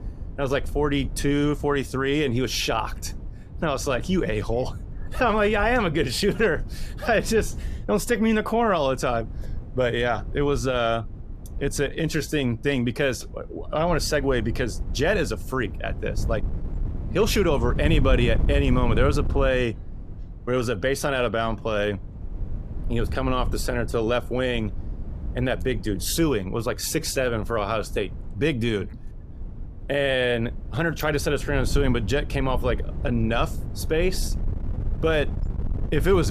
And I was like 42, 43, and he was shocked. And I was like, You a hole. I'm like, yeah, I am a good shooter. I just don't stick me in the corner all the time. But yeah, it was uh it's an interesting thing because I want to segue because Jet is a freak at this. Like, he'll shoot over anybody at any moment. There was a play where it was a baseline out of bound play. He was coming off the center to the left wing, and that big dude suing was like six seven for Ohio State, big dude. And Hunter tried to set a screen on suing, but Jet came off like enough space. But if it was